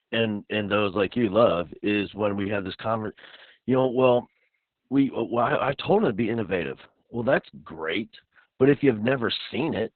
and and those like you love is when we have this convert. You know, well, we well, I, I told them to be innovative. Well, that's great. But if you have never seen it,